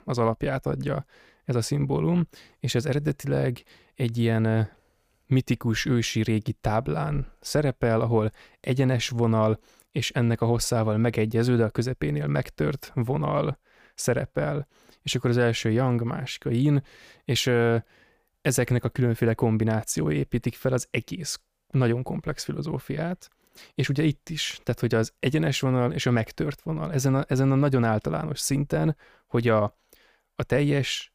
az alapját adja ez a szimbólum. És ez eredetileg egy ilyen mitikus ősi régi táblán szerepel, ahol egyenes vonal és ennek a hosszával megegyező, de a közepénél megtört vonal szerepel. És akkor az első yang, másika yin, és ö, ezeknek a különféle kombinációi építik fel az egész nagyon komplex filozófiát, és ugye itt is, tehát hogy az egyenes vonal és a megtört vonal, ezen a, ezen a nagyon általános szinten, hogy a, a teljes